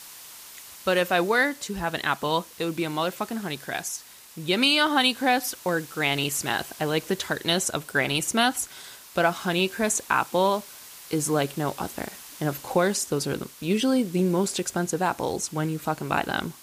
but if I were to have an apple, it would be a motherfucking Honeycrisp. Give me a Honeycrisp or Granny Smith. I like the tartness of Granny Smiths, but a Honeycrisp apple is like no other. And of course, those are the, usually the most expensive apples when you fucking buy them.